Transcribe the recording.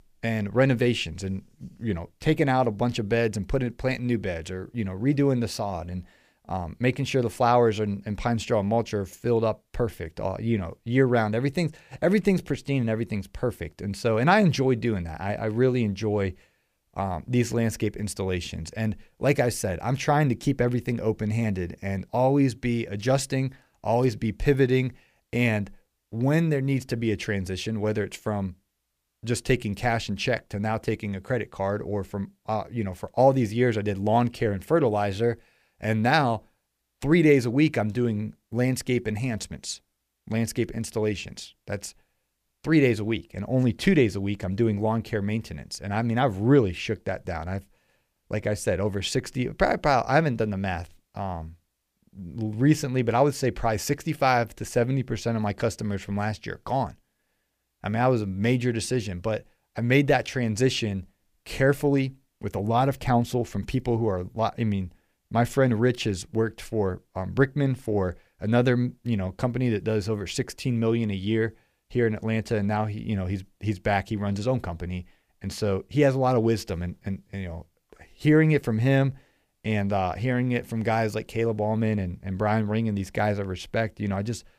and renovations, and you know taking out a bunch of beds and putting planting new beds, or you know redoing the sod and um, making sure the flowers and, and pine straw and mulch are filled up, perfect. Uh, you know, year round, everything, everything's pristine and everything's perfect. And so, and I enjoy doing that. I, I really enjoy um, these landscape installations. And like I said, I'm trying to keep everything open-handed and always be adjusting, always be pivoting. And when there needs to be a transition, whether it's from just taking cash and check to now taking a credit card, or from uh, you know, for all these years I did lawn care and fertilizer. And now, three days a week, I'm doing landscape enhancements, landscape installations. That's three days a week, and only two days a week, I'm doing lawn care maintenance. And I mean, I've really shook that down. I've, like I said, over sixty. Probably, probably I haven't done the math um, recently, but I would say probably sixty-five to seventy percent of my customers from last year gone. I mean, that was a major decision, but I made that transition carefully with a lot of counsel from people who are. I mean. My friend Rich has worked for um, Brickman for another you know company that does over 16 million a year here in Atlanta, and now he you know he's, he's back. he runs his own company. And so he has a lot of wisdom and, and, and you know, hearing it from him and uh, hearing it from guys like Caleb Allman and, and Brian Ring and these guys I respect, you know, I just